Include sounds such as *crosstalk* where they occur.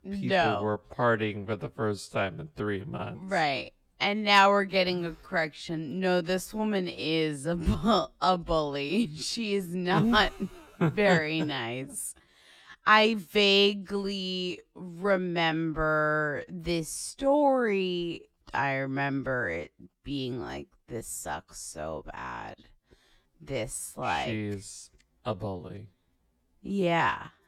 people no. were partying for the first time in three months. Right. And now we're getting a correction. No, this woman is a, bu- a bully. She is not very *laughs* nice. I vaguely remember this story. I remember it being like, this sucks so bad. This, like, she's a bully yeah